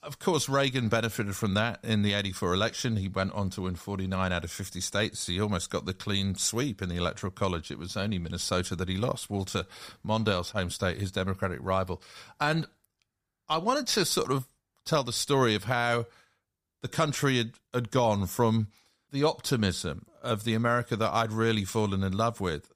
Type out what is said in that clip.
of course, Reagan benefited from that in the 84 election. He went on to win 49 out of 50 states. He almost got the clean sweep in the electoral college. It was only Minnesota that he lost, Walter Mondale's home state, his Democratic rival. And I wanted to sort of tell the story of how the country had, had gone from the optimism of the America that I'd really fallen in love with